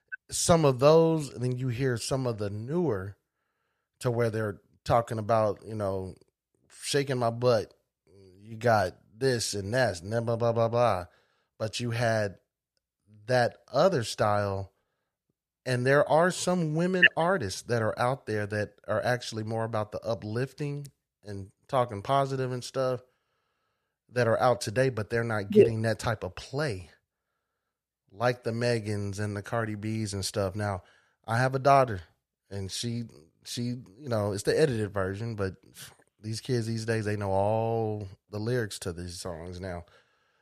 some of those and then you hear some of the newer to where they're talking about, you know, shaking my butt, you got this and that and blah, blah blah blah blah. But you had that other style and there are some women artists that are out there that are actually more about the uplifting and talking positive and stuff that are out today, but they're not getting yeah. that type of play. Like the Megan's and the Cardi B's and stuff. Now, I have a daughter, and she she, you know, it's the edited version, but these kids these days, they know all the lyrics to these songs now.